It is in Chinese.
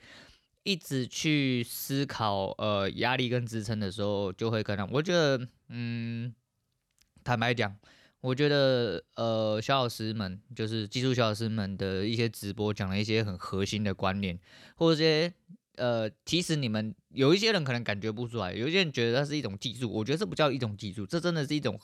一直去思考呃压力跟支撑的时候，就会可能我觉得，嗯，坦白讲。我觉得，呃，小老师们就是技术小老师们的一些直播，讲了一些很核心的观念，或者些，呃，其实你们有一些人可能感觉不出来，有些人觉得它是一种技术，我觉得这不叫一种技术，这真的是一种